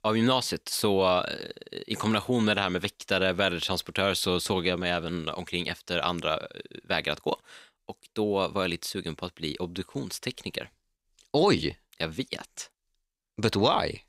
av gymnasiet så i kombination med det här med väktare, värdetransportör så såg jag mig även omkring efter andra vägar att gå. Och då var jag lite sugen på att bli obduktionstekniker. Oj, jag vet!